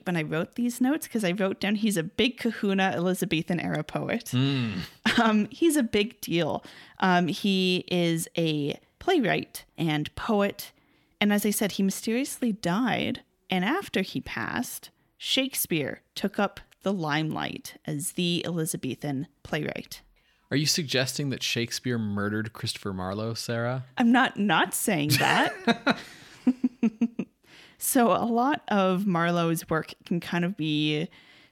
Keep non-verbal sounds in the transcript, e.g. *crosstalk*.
when I wrote these notes because I wrote down he's a big Kahuna Elizabethan era poet. Mm. Um, he's a big deal. Um, he is a playwright and poet. And as I said, he mysteriously died. And after he passed, Shakespeare took up the limelight as the Elizabethan playwright. Are you suggesting that Shakespeare murdered Christopher Marlowe, Sarah? I'm not not saying that. *laughs* *laughs* so a lot of Marlowe's work can kind of be